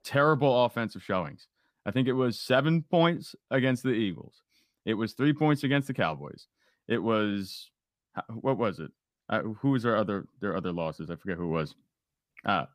terrible offensive showings. I think it was seven points against the Eagles. It was three points against the Cowboys. It was what was it? Uh, who was their other their other losses? I forget who it was. Uh